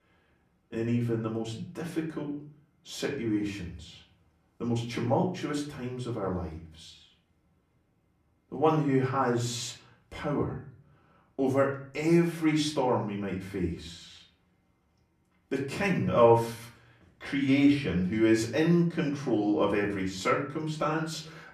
in even the most difficult situations, the most tumultuous times of our lives. The one who has power. Over every storm we might face. The King of creation, who is in control of every circumstance